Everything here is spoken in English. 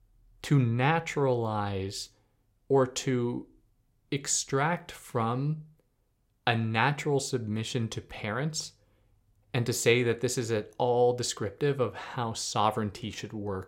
to naturalize or to extract from a natural submission to parents, and to say that this is at all descriptive of how sovereignty should